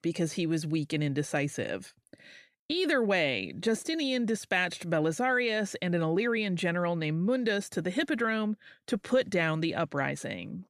because he was weak and indecisive. Either way, Justinian dispatched Belisarius and an Illyrian general named Mundus to the Hippodrome to put down the uprising.